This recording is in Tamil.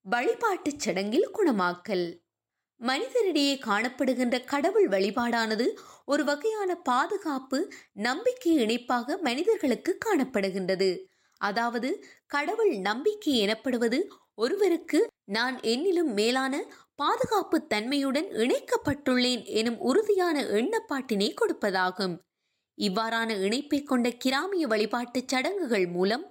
வழிபாட்டு சடங்கில் குணமாக்கல் மனிதரிடையே காணப்படுகின்ற கடவுள் வழிபாடானது ஒரு வகையான பாதுகாப்பு நம்பிக்கை இணைப்பாக மனிதர்களுக்கு காணப்படுகின்றது அதாவது கடவுள் நம்பிக்கை எனப்படுவது ஒருவருக்கு நான் என்னும் மேலான இணைக்கப்பட்டுள்ளேன் எனும் உறுதியான எண்ணப்பாட்டினை கொடுப்பதாகும் இவ்வாறான இணைப்பை கொண்ட கிராமிய வழிபாட்டு சடங்குகள் மூலம்